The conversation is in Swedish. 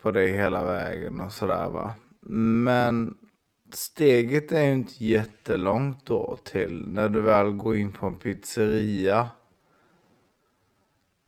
på det hela vägen och sådär va. Men steget är ju inte jättelångt då till när du väl går in på en pizzeria